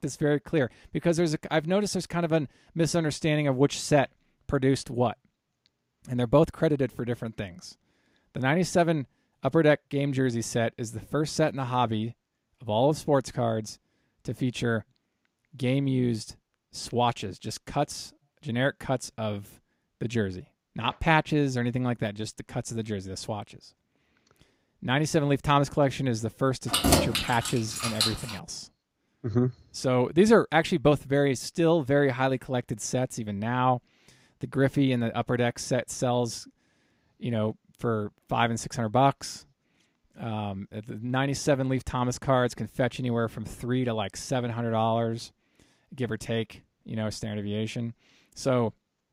this very clear because there's a, i've noticed there's kind of a misunderstanding of which set produced what and they're both credited for different things the 97 upper deck game jersey set is the first set in the hobby of all of sports cards to feature game used swatches just cuts generic cuts of the jersey, not patches or anything like that, just the cuts of the jersey, the swatches. 97 Leaf Thomas collection is the first to feature patches and everything else. Mm-hmm. So these are actually both very, still very highly collected sets even now. The Griffey and the Upper Deck set sells, you know, for five and six hundred bucks. Um, the 97 Leaf Thomas cards can fetch anywhere from three to like $700, give or take, you know, standard deviation. So,